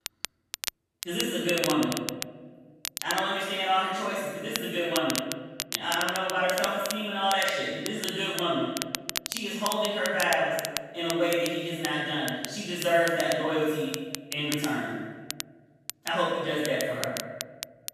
because this is a good woman i don't understand all her choices but this is a good woman I don't know about her self-esteem and all that shit, but this is a good woman. She is holding her vows in a way that he has not done. She deserves that loyalty in return. I hope he does that for her.